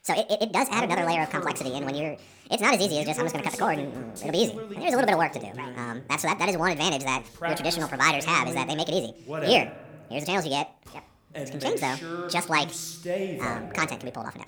so it, it, it does add another layer of complexity and mm-hmm. when you're it's not as easy as just i'm just going to cut the cord and it'll be easy there is a little bit of work to do right um that's so that that is one advantage that your traditional providers have is that they make it easy mm-hmm. here Here's the channels you get. Yep, those can change though. Just like um, content can be pulled off of